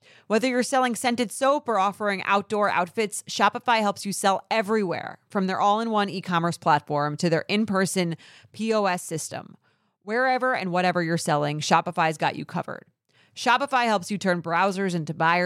Whether you're selling scented soap or offering outdoor outfits, Shopify helps you sell everywhere from their all in one e commerce platform to their in person POS system. Wherever and whatever you're selling, Shopify's got you covered. Shopify helps you turn browsers into